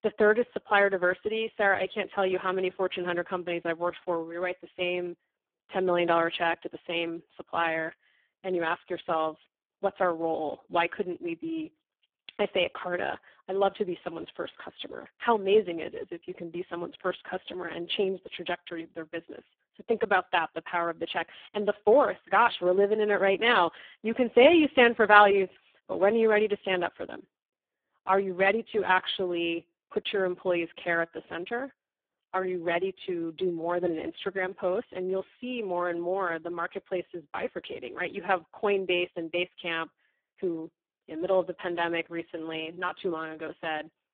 the third is supplier diversity sarah i can't tell you how many fortune 100 companies i've worked for we write the same 10 million dollar check to the same supplier and you ask yourselves what's our role why couldn't we be I say at Carta, I'd love to be someone's first customer. How amazing it is if you can be someone's first customer and change the trajectory of their business. So, think about that the power of the check. And the fourth, gosh, we're living in it right now. You can say you stand for values, but when are you ready to stand up for them? Are you ready to actually put your employees' care at the center? Are you ready to do more than an Instagram post? And you'll see more and more the marketplace is bifurcating, right? You have Coinbase and Basecamp who in the middle of the pandemic recently not too long ago said